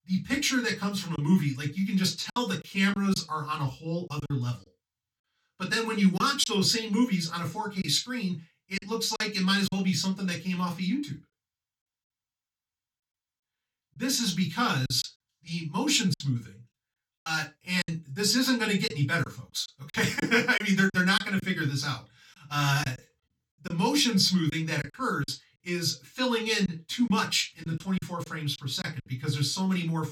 the picture that comes from a movie like you can just tell the cameras are on a whole other level but then when you watch those same movies on a 4k screen it looks like it might as well be something that came off of youtube this is because the motion smoothing uh, and this isn't going to get any better folks okay i mean they're, they're not going to figure this out uh, the motion smoothing that occurs is filling in too much in the 24 frames per second because there's so many more